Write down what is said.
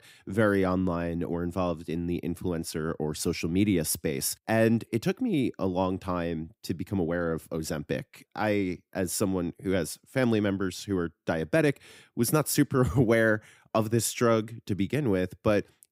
very online or involved in the influencer or social media space. And it took me a long time to become aware of Ozempic. I, as someone who has family members who are diabetic, was not super aware of this drug to begin with. But